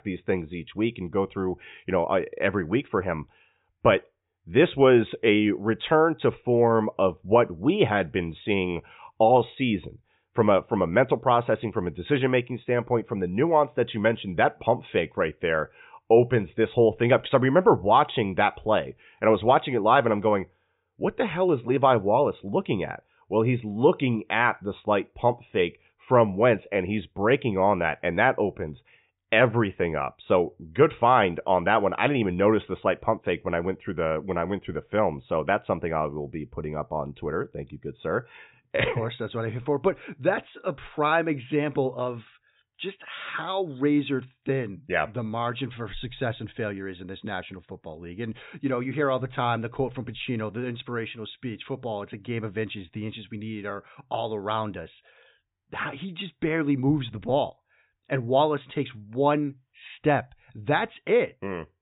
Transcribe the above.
these things each week and go through you know every week for him. But this was a return to form of what we had been seeing all season. From a, from a mental processing, from a decision-making standpoint, from the nuance that you mentioned, that pump fake right there opens this whole thing up. Because I remember watching that play and I was watching it live and I'm going, what the hell is Levi Wallace looking at? Well, he's looking at the slight pump fake from Wentz, and he's breaking on that, and that opens everything up. So good find on that one. I didn't even notice the slight pump fake when I went through the when I went through the film. So that's something I will be putting up on Twitter. Thank you, good sir. Of course, that's what I'm here for. But that's a prime example of just how razor thin yep. the margin for success and failure is in this National Football League. And, you know, you hear all the time the quote from Pacino, the inspirational speech, football, it's a game of inches. The inches we need are all around us. He just barely moves the ball. And Wallace takes one step. That's it. Mm.